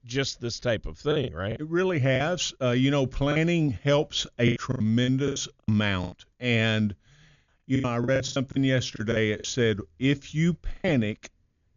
just this type of thing right it really has uh, you know planning helps a tremendous amount and you know i read something yesterday it said if you panic